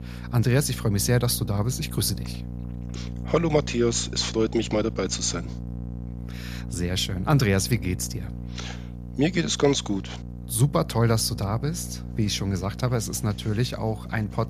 Andreas, ich freue mich sehr, dass du da bist. Ich grüße dich. Hallo, Matthias. Es freut mich, mal dabei zu sein. Sehr schön. Andreas, wie geht's dir? Mir geht es ganz gut. Super toll, dass du da bist. Wie ich schon gesagt habe, es ist natürlich auch ein